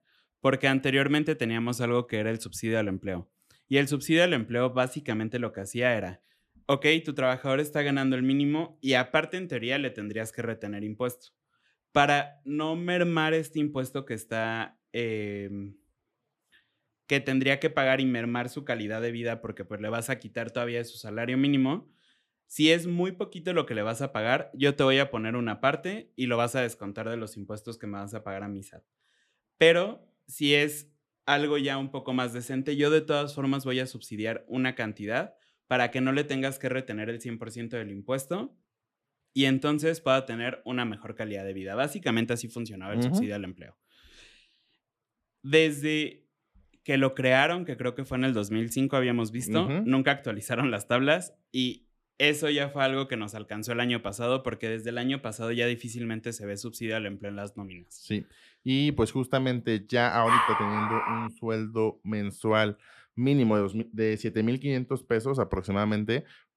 porque anteriormente teníamos algo que era el subsidio al empleo. Y el subsidio al empleo básicamente lo que hacía era, ok, tu trabajador está ganando el mínimo y aparte en teoría le tendrías que retener impuesto para no mermar este impuesto que está, eh, que tendría que pagar y mermar su calidad de vida porque pues le vas a quitar todavía su salario mínimo. Si es muy poquito lo que le vas a pagar, yo te voy a poner una parte y lo vas a descontar de los impuestos que me vas a pagar a mi SAT. Pero si es algo ya un poco más decente, yo de todas formas voy a subsidiar una cantidad para que no le tengas que retener el 100% del impuesto y entonces pueda tener una mejor calidad de vida. Básicamente así funcionaba el uh-huh. subsidio al empleo. Desde que lo crearon, que creo que fue en el 2005, habíamos visto, uh-huh. nunca actualizaron las tablas y... Eso ya fue algo que nos alcanzó el año pasado, porque desde el año pasado ya difícilmente se ve subsidio al empleo en las nóminas. Sí, y pues justamente ya ahorita teniendo un sueldo mensual mínimo de, de $7,500 pesos aproximadamente,